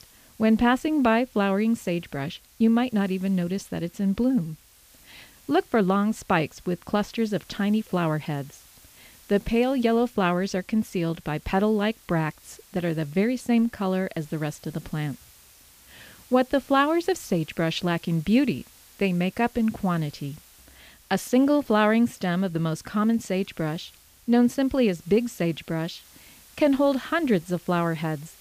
when passing by flowering sagebrush, you might not even notice that it's in bloom. Look for long spikes with clusters of tiny flower heads. The pale yellow flowers are concealed by petal like bracts that are the very same color as the rest of the plant. What the flowers of sagebrush lack in beauty, they make up in quantity. A single flowering stem of the most common sagebrush, known simply as big sagebrush, can hold hundreds of flower heads